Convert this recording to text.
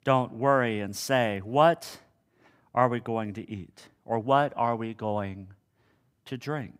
don't worry and say, What are we going to eat? Or, what are we going to